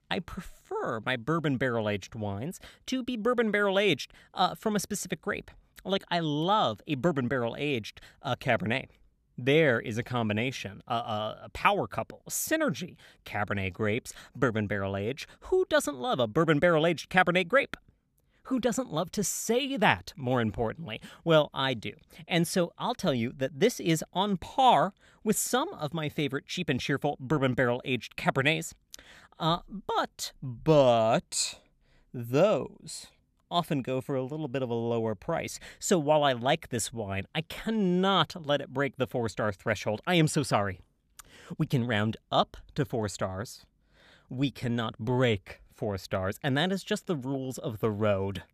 i prefer my bourbon barrel aged wines to be bourbon barrel aged uh, from a specific grape like i love a bourbon barrel aged uh, cabernet there is a combination a, a power couple synergy cabernet grapes bourbon barrel aged who doesn't love a bourbon barrel aged cabernet grape who doesn't love to say that more importantly well i do and so i'll tell you that this is on par with some of my favorite cheap and cheerful bourbon barrel aged cabernets uh, but but those Often go for a little bit of a lower price. So while I like this wine, I cannot let it break the four star threshold. I am so sorry. We can round up to four stars. We cannot break four stars. And that is just the rules of the road.